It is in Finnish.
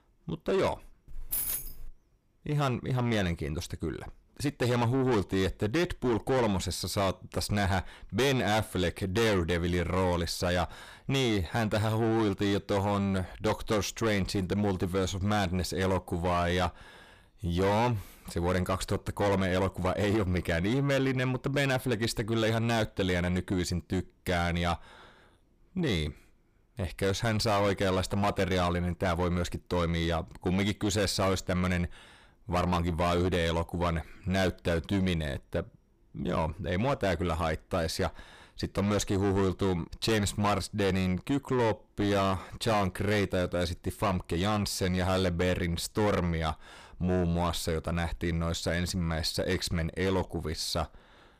mutta joo. Ihan, ihan mielenkiintoista kyllä. Sitten hieman huhuiltiin, että Deadpool kolmosessa saattaisi nähdä Ben Affleck Daredevilin roolissa, ja niin, hän tähän huhuiltiin jo tuohon Doctor Strange in the Multiverse of Madness elokuvaa, ja joo, se vuoden 2003 elokuva ei ole mikään ihmeellinen, mutta Ben Affleckistä kyllä ihan näyttelijänä nykyisin tykkään, ja niin, ehkä jos hän saa oikeanlaista materiaalia, niin tämä voi myöskin toimia. Ja kumminkin kyseessä olisi tämmöinen varmaankin vain yhden elokuvan näyttäytyminen, että joo, ei mua tämä kyllä haittaisi. sitten on myöskin huhuiltu James Marsdenin Kykloppia, John Greita, jota esitti Famke Janssen ja Halle Berrin Stormia muun muassa, jota nähtiin noissa ensimmäisissä X-Men-elokuvissa.